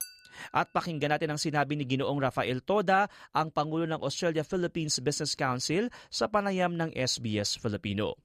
At pakinggan natin ang sinabi ni Ginoong Rafael Toda, ang pangulo ng Australia Philippines Business Council sa panayam ng SBS Filipino.